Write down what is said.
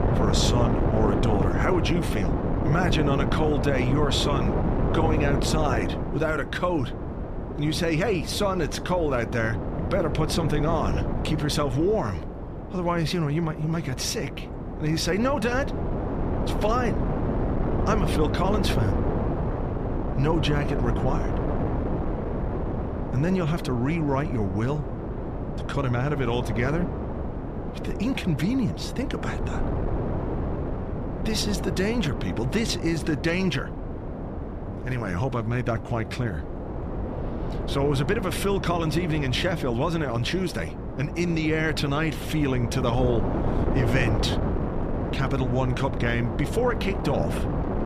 for a son or a daughter. How would you feel? Imagine on a cold day, your son going outside without a coat, and you say, Hey, son, it's cold out there. You better put something on, keep yourself warm. Otherwise, you know, you might you might get sick and then you say, No, Dad, it's fine. I'm a Phil Collins fan. No jacket required. And then you'll have to rewrite your will to cut him out of it altogether? It's the inconvenience. Think about that. This is the danger, people. This is the danger. Anyway, I hope I've made that quite clear. So it was a bit of a Phil Collins evening in Sheffield, wasn't it, on Tuesday? An in the air tonight feeling to the whole event, Capital One Cup game, before it kicked off.